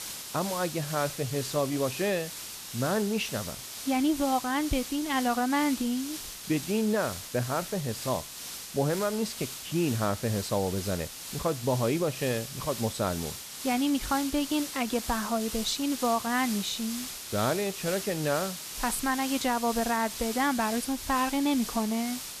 اما اگه حرف حسابی باشه من میشنوم یعنی واقعا به دین علاقه من دین؟ به دین نه به حرف حساب مهمم نیست که کی این حرف حساب رو بزنه میخواد باهایی باشه میخواد مسلمون یعنی میخواین بگین اگه بهایی بشین واقعا میشین؟ بله چرا که نه پس من اگه جواب رد بدم براتون فرقی نمیکنه؟